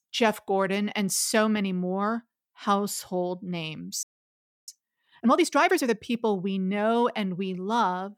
jeff gordon and so many more Household names. And while these drivers are the people we know and we love,